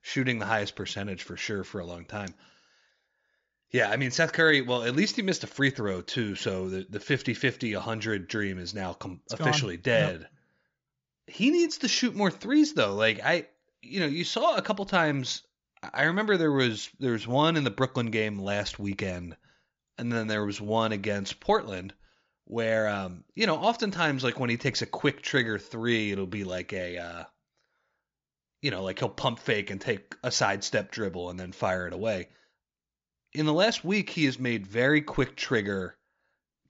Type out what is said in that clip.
shooting the highest percentage for sure for a long time. Yeah, I mean, Seth Curry, well, at least he missed a free throw, too. So the 50 50 100 dream is now com- officially gone. dead. Yep. He needs to shoot more threes, though. Like, I, you know, you saw a couple times. I remember there was, there was one in the Brooklyn game last weekend. And then there was one against Portland where, um, you know, oftentimes, like when he takes a quick trigger three, it'll be like a, uh, you know, like he'll pump fake and take a sidestep dribble and then fire it away in the last week he has made very quick trigger